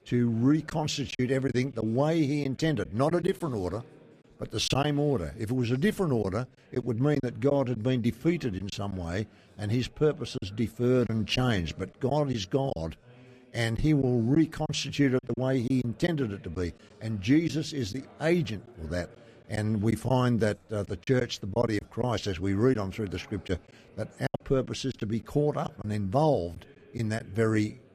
to reconstitute everything the way he intended. Not a different order, but the same order. If it was a different order, it would mean that God had been defeated in some way and his purposes deferred and changed. But God is God and he will reconstitute it the way he intended it to be. And Jesus is the agent for that. And we find that uh, the church, the body of Christ, as we read on through the scripture, that our purpose is to be caught up and involved in that very